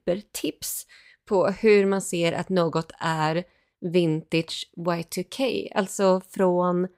på hur man ser att något är vintage Y2K, alltså från